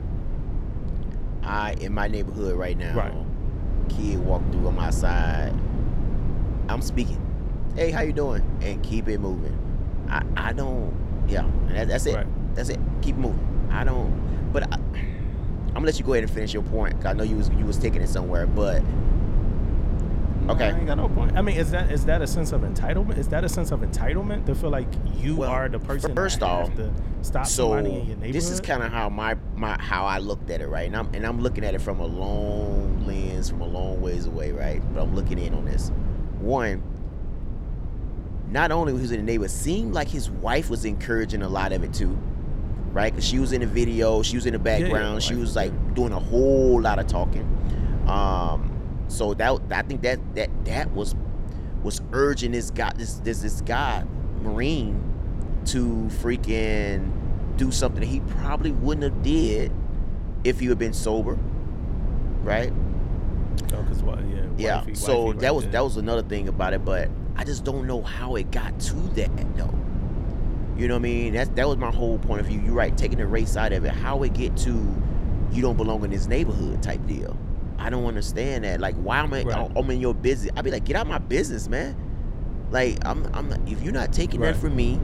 I in my neighborhood right now, right. kid walk through on my side. I'm speaking. Hey, how you doing? And keep it moving. I, I don't. Yeah. And that, that's it. Right. That's it. Keep it moving. I don't, but I, I'm gonna let you go ahead and finish your point. because I know you was you was taking it somewhere, but okay, no, I ain't got no point. I mean, is that is that a sense of entitlement? Is that a sense of entitlement to feel like you well, are the person first off to stop so somebody in your neighborhood? This is kind of how my my how I looked at it, right? And I'm and I'm looking at it from a long lens, from a long ways away, right? But I'm looking in on this one. Not only was in the neighbor, seemed like his wife was encouraging a lot of it too. Right, because she was in the video, she was in the background, yeah, she was, was like yeah. doing a whole lot of talking, um. So that I think that that that was was urging this guy, this this, this guy Marine, to freaking do something that he probably wouldn't have did if he had been sober, right? No, because what, yeah, what yeah. If he, what so if he that right was there? that was another thing about it, but I just don't know how it got to that though. You know what I mean? That's that was my whole point of view. You're right, taking the race out of it. How we get to you don't belong in this neighborhood type deal? I don't understand that. Like, why am I? Right. I I'm in your business. I'd be like, get out of my business, man. Like, I'm. I'm. not If you're not taking right. that from me,